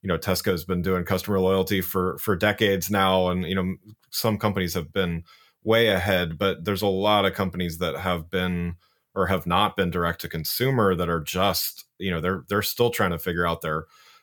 you know tesco has been doing customer loyalty for for decades now and you know some companies have been way ahead but there's a lot of companies that have been or have not been direct to consumer that are just you know they're they're still trying to figure out their